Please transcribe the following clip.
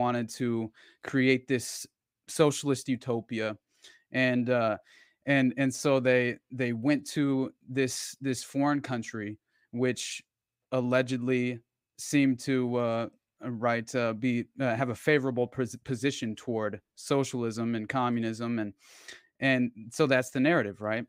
to create this socialist utopia and uh and and so they they went to this this foreign country which allegedly seemed to uh right uh be uh, have a favorable pos- position toward socialism and communism and and so that's the narrative right